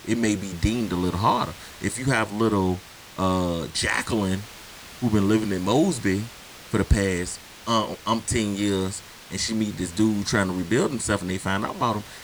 it may be deemed a little harder. If you have little uh, Jacqueline who've been living in Mosby for the past um ten years and she meet this dude trying to rebuild himself and, and they find out about him